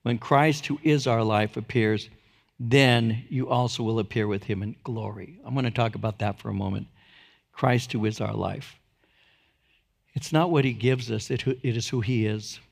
when Christ, who is our life, appears, then you also will appear with him in glory. I'm going to talk about that for a moment. Christ, who is our life. It's not what he gives us, it is who he is.